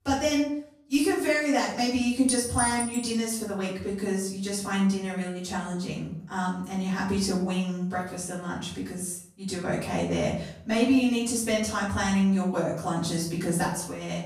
But then you can vary that. Maybe you can just plan your dinners for the week because you just find dinner really challenging um, and you're happy to wing breakfast and lunch because you do okay there. Maybe you need to spend time planning your work lunches because that's where